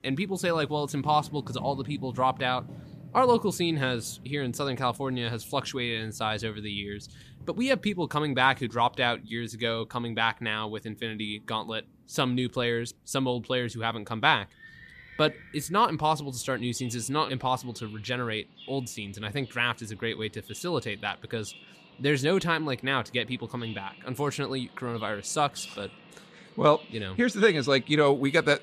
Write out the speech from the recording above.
and people say, like, well, it's impossible because all the people dropped out. Our local scene has here in Southern California has fluctuated in size over the years, but we have people coming back who dropped out years ago, coming back now with Infinity Gauntlet, some new players, some old players who haven't come back but it's not impossible to start new scenes it's not impossible to regenerate old scenes and i think draft is a great way to facilitate that because there's no time like now to get people coming back unfortunately coronavirus sucks but well you know here's the thing it's like you know we got that